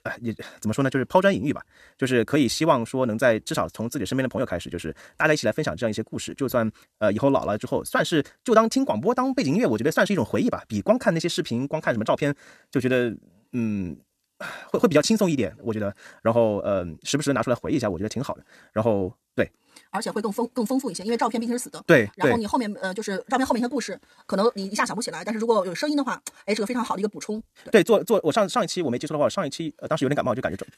呃，也怎么说呢，就是抛砖引玉吧，就是可以希望说能在至少从自己身边的朋友开始，就是大家一起来分享这样一些故事，就算，呃，以后老了之后算是。就当听广播当背景音乐，我觉得算是一种回忆吧。比光看那些视频、光看什么照片，就觉得嗯，会会比较轻松一点。我觉得，然后呃，时不时拿出来回忆一下，我觉得挺好的。然后对，而且会更丰更丰富一些，因为照片毕竟是死的。对，然后你后面呃，就是照片后面一些故事，可能你一下想不起来，但是如果有声音的话，哎，是个非常好的一个补充。对，做做我上上一期我没记错的话，我上一期呃当时有点感冒，就感觉